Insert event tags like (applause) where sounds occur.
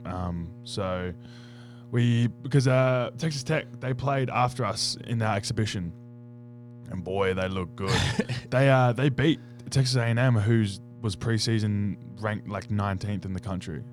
Um, so we, because uh, Texas Tech, they played after us in our exhibition and boy, they look good. (laughs) they, uh, they beat Texas A&M who's was preseason ranked like 19th in the country.